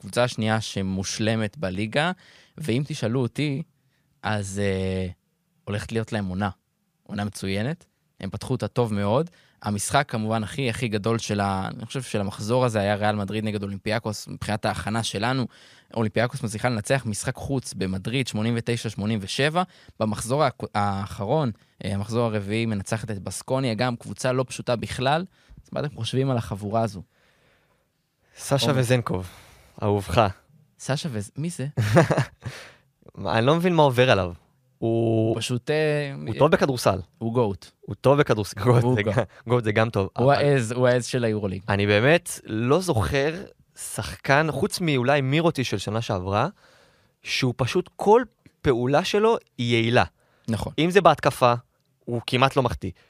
השנייה שמושלמת בליגה, ואם תשאלו אותי, אז אה, הולכת להיות להם עונה, עונה מצוינת, הם פתחו אותה טוב מאוד. המשחק כמובן הכי הכי גדול של, ה... אני חושב של המחזור הזה היה ריאל מדריד נגד אולימפיאקוס מבחינת ההכנה שלנו. אוליפיאקוס מצליחה לנצח משחק חוץ במדריד 89-87. במחזור האחרון, המחזור הרביעי, מנצחת את בסקוני, גם קבוצה לא פשוטה בכלל. אז מה אתם חושבים על החבורה הזו? סשה וזנקוב, אהובך. סשה וז... מי זה? אני לא מבין מה עובר עליו. הוא פשוט... הוא טוב בכדורסל. הוא גוט. הוא טוב בכדורסל. הוא גוט זה גם טוב. הוא האז של היורוליג. אני באמת לא זוכר... שחקן, חוץ מאולי מי, מירוטי של שנה שעברה, שהוא פשוט כל פעולה שלו יעילה. נכון. אם זה בהתקפה, הוא כמעט לא